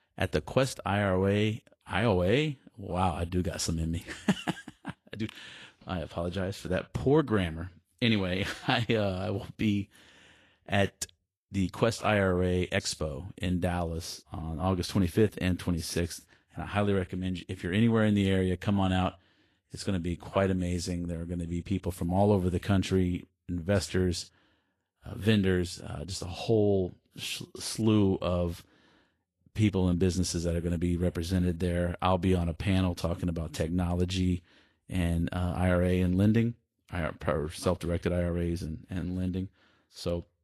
at the Quest IRA IOA. Wow, I do got some in me. I do. I apologize for that poor grammar. Anyway, I, uh, I will be at the Quest IRA Expo in Dallas on August 25th and 26th. And I highly recommend you, if you're anywhere in the area, come on out. It's going to be quite amazing. There are going to be people from all over the country, investors. Uh, vendors, uh, just a whole sh- slew of people and businesses that are going to be represented there. I'll be on a panel talking about technology and uh, IRA and lending, self directed IRAs and, and lending. So